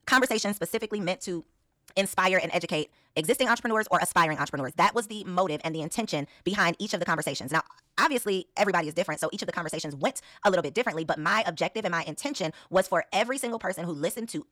conversations specifically meant to inspire and educate existing entrepreneurs or aspiring entrepreneurs. That was the motive and the intention behind each of the conversations. Now, obviously, Everybody is different. So each of the conversations went a little bit differently. But my objective and my intention was for every single person who listened to